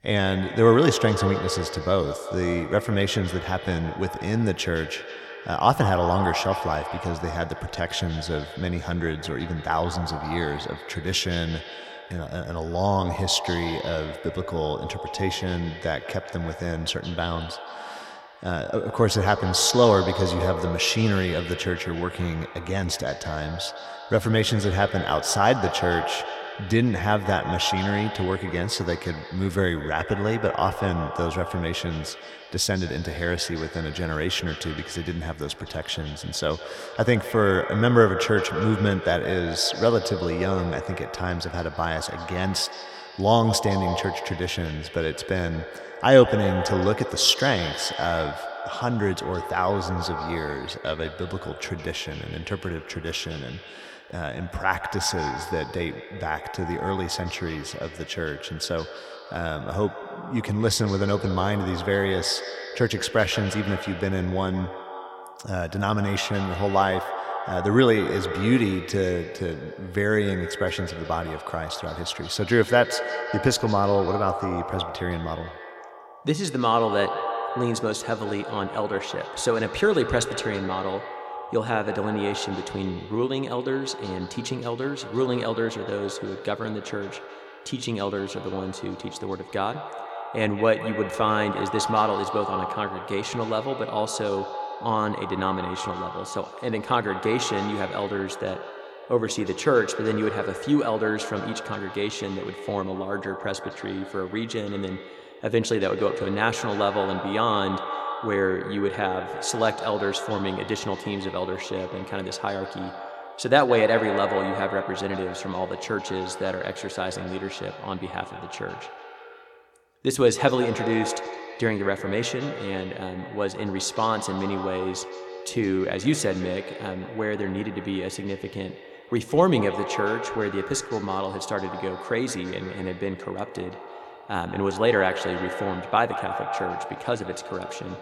and there were really strengths and weaknesses to both. The reformations that happened within the church uh, often had a longer shelf life because they had the protections of many hundreds or even thousands of years of tradition and a, and a long history of biblical interpretation that kept them within certain bounds. Uh, of course, it happens slower because you have the machinery of the church you're working against at times. Reformations that happen outside the church didn't have that machinery to work against so they could move very rapidly, but often those Reformations descended into heresy within a generation or two because they didn't have those protections. And so I think for a member of a church movement that is relatively young, I think at times have had a bias against longstanding church traditions, but it's been eye-opening to look at the strengths of Hundreds or thousands of years of a biblical tradition, and interpretive tradition, and in uh, practices that date back to the early centuries of the church. And so, um, I hope you can listen with an open mind to these various church expressions, even if you've been in one uh, denomination your whole life. Uh, there really is beauty to to varying expressions of the body of Christ throughout history. So, Drew, if that's the episcopal model, what about the Presbyterian model? This is the model that. Leans most heavily on eldership. So, in a purely Presbyterian model, you'll have a delineation between ruling elders and teaching elders. Ruling elders are those who would govern the church, teaching elders are the ones who teach the Word of God. And what you would find is this model is both on a congregational level, but also on a denominational level. So, and in congregation, you have elders that Oversee the church, but then you would have a few elders from each congregation that would form a larger presbytery for a region, and then eventually that would go up to a national level and beyond where you would have select elders forming additional teams of eldership and kind of this hierarchy. So that way, at every level, you have representatives from all the churches that are exercising leadership on behalf of the church. This was heavily introduced during the Reformation and um, was in response in many ways to, as you said, Mick, um, where there needed to be a significant Reforming of the church, where the Episcopal model had started to go crazy and, and had been corrupted, um, and was later actually reformed by the Catholic Church because of its corruption,